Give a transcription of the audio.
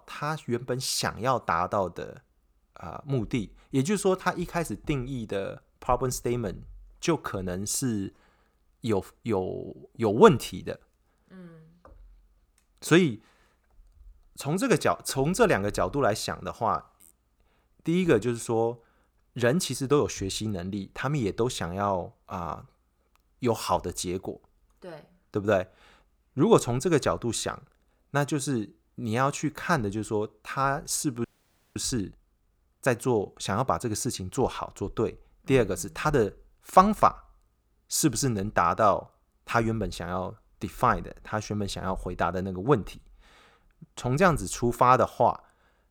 他原本想要达到的啊、呃、目的。也就是说，他一开始定义的 problem statement 就可能是有有有问题的。所以，从这个角，从这两个角度来想的话，第一个就是说，人其实都有学习能力，他们也都想要啊、呃，有好的结果，对，对不对？如果从这个角度想，那就是你要去看的，就是说，他是不是在做，想要把这个事情做好做对。第二个是、嗯、他的方法是不是能达到他原本想要。defined 他原本想要回答的那个问题，从这样子出发的话